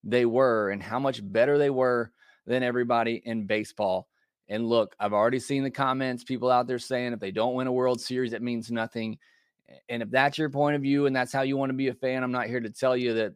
they were and how much better they were than everybody in baseball. And, look, I've already seen the comments, people out there saying if they don't win a World Series, it means nothing. And if that's your point of view and that's how you want to be a fan, I'm not here to tell you that